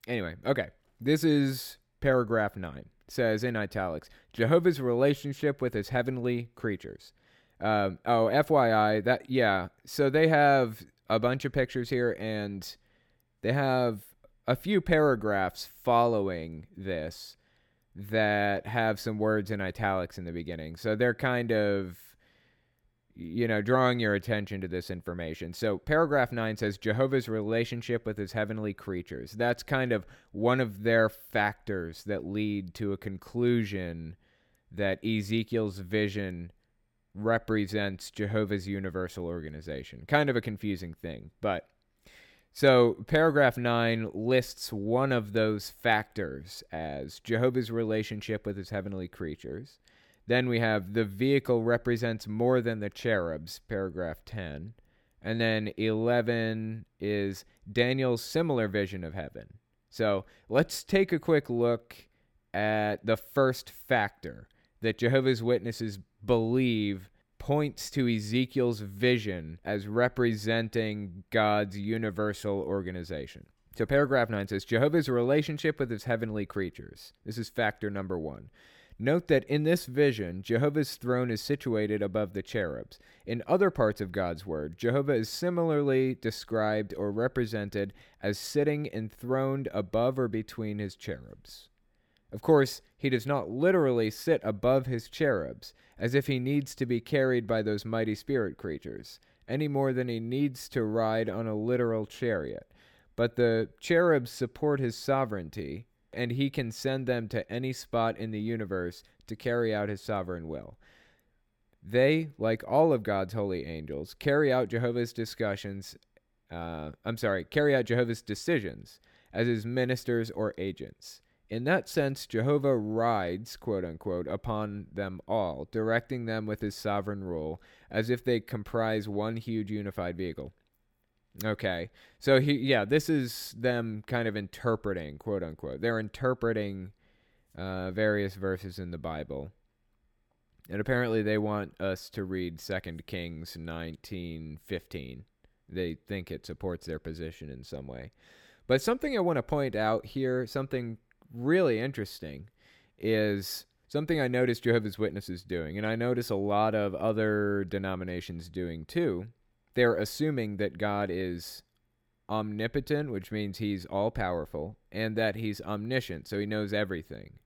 Anyway, okay, this is paragraph nine says in italics jehovah's relationship with his heavenly creatures um, oh fyi that yeah so they have a bunch of pictures here and they have a few paragraphs following this that have some words in italics in the beginning so they're kind of you know, drawing your attention to this information. So, paragraph nine says Jehovah's relationship with his heavenly creatures. That's kind of one of their factors that lead to a conclusion that Ezekiel's vision represents Jehovah's universal organization. Kind of a confusing thing. But so, paragraph nine lists one of those factors as Jehovah's relationship with his heavenly creatures. Then we have the vehicle represents more than the cherubs, paragraph 10. And then 11 is Daniel's similar vision of heaven. So let's take a quick look at the first factor that Jehovah's Witnesses believe points to Ezekiel's vision as representing God's universal organization. So paragraph 9 says Jehovah's relationship with his heavenly creatures. This is factor number one. Note that in this vision, Jehovah's throne is situated above the cherubs. In other parts of God's Word, Jehovah is similarly described or represented as sitting enthroned above or between his cherubs. Of course, he does not literally sit above his cherubs, as if he needs to be carried by those mighty spirit creatures, any more than he needs to ride on a literal chariot. But the cherubs support his sovereignty and he can send them to any spot in the universe to carry out his sovereign will they like all of god's holy angels carry out jehovah's discussions uh, i'm sorry carry out jehovah's decisions as his ministers or agents in that sense jehovah rides quote unquote upon them all directing them with his sovereign rule as if they comprise one huge unified vehicle. Okay, so he, yeah, this is them kind of interpreting, quote-unquote. They're interpreting uh, various verses in the Bible. And apparently they want us to read Second Kings 19.15. They think it supports their position in some way. But something I want to point out here, something really interesting, is something I noticed Jehovah's Witnesses doing, and I notice a lot of other denominations doing too, they're assuming that God is omnipotent, which means He's all powerful, and that He's omniscient, so He knows everything,